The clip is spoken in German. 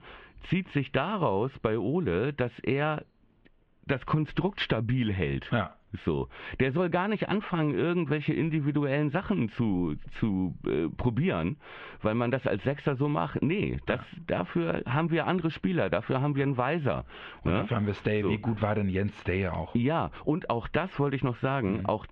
zieht sich daraus bei Ole, dass er das Konstrukt stabil hält. Ja. So. Der soll gar nicht anfangen, irgendwelche individuellen Sachen zu, zu äh, probieren, weil man das als Sechser so macht. Nee, das, ja. dafür haben wir andere Spieler, dafür haben wir einen Weiser. Und äh? dafür haben wir Stay. So. Wie gut war denn Jens Stay auch? Ja, und auch das wollte ich noch sagen, mhm. auch